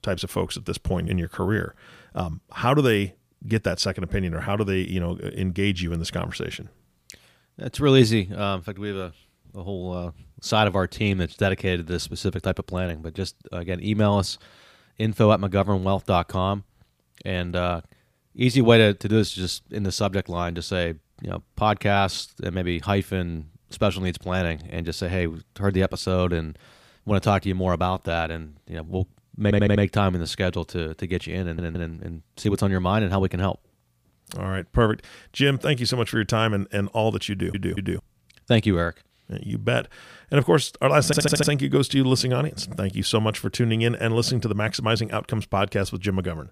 types of folks at this point in your career. Um, how do they get that second opinion or how do they you know engage you in this conversation? It's real easy. Uh, in fact we have a, a whole uh, side of our team that's dedicated to this specific type of planning but just again email us info at mcgovernwealth.com, and, uh, easy way to, to do this, is just in the subject line to say, you know, podcast and maybe hyphen special needs planning and just say, Hey, we heard the episode and want to talk to you more about that. And, you know, we'll make time in the schedule to, to get you in and, and see what's on your mind and how we can help. All right. Perfect. Jim, thank you so much for your time and, and all that you do. Thank you, Eric. You bet. And of course, our last thank you goes to you listening audience. Thank you so much for tuning in and listening to the maximizing outcomes podcast with Jim McGovern.